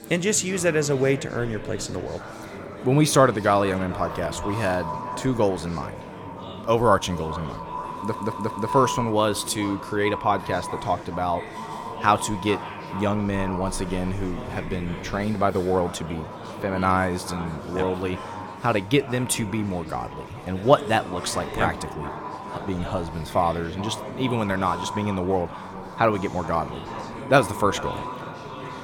and just use it as a way to earn your place in the world. When we started the Golly Young Men podcast, we had two goals in mind, overarching goals in mind. The first one was to create a podcast that talked about how to get young men, once again, who have been trained by the world to be feminized and worldly, yep. how to get them to be more godly and what that looks like yep. practically, being husbands, fathers, and just even when they're not, just being in the world. How do we get more godly? That was the first goal. Yep.